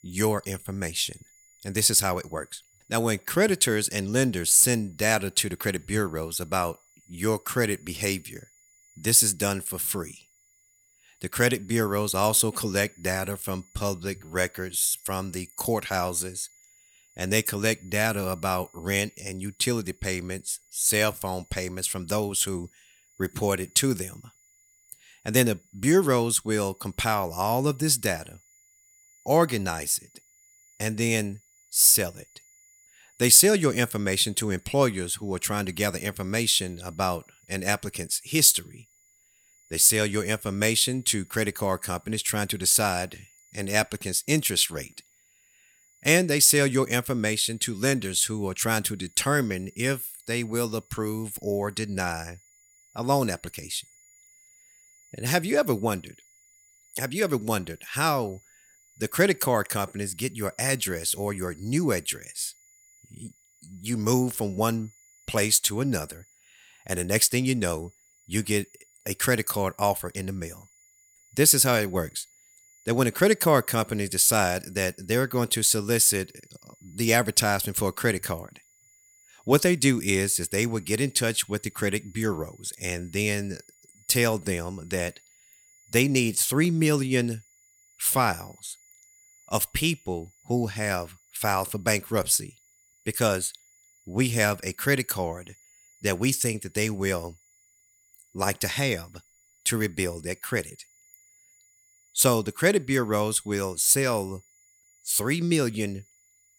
your information. And this is how it works. Now, when creditors and lenders send data to the credit bureaus about your credit behavior, this is done for free. The credit bureaus also collect data from public records from the courthouses. And they collect data about rent and utility payments, cell phone payments from those who report it to them. And then the bureaus will compile all of this data, organize it, and then sell it. They sell your information to employers who are trying to gather information about an applicant's history. They sell your information to credit card companies trying to decide an applicant's interest rate. And they sell your information to lenders who are trying to determine if they will approve or deny a loan application. And have you ever wondered, have you ever wondered how the credit card companies get your address or your new address? You move from one place to another, and the next thing you know, you get a credit card offer in the mail. This is how it works that when a credit card company decides that they're going to solicit the advertisement for a credit card what they do is, is they would get in touch with the credit bureaus and then tell them that they need three million files of people who have filed for bankruptcy because we have a credit card that we think that they will like to have to rebuild that credit so the credit bureaus will sell 3 million